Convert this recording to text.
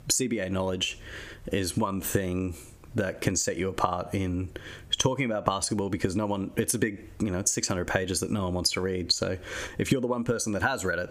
CBA knowledge is one thing that can set you apart in talking about basketball because no one it's a big you know it's 600 pages that no one wants to read so if you're the one person that has read it